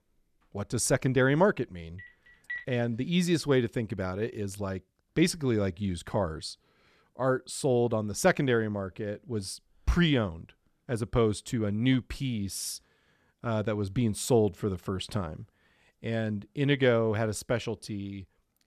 what does secondary market mean and the easiest way to think about it is like basically like used cars art sold on the secondary market was pre-owned as opposed to a new piece uh, that was being sold for the first time, and Inigo had a specialty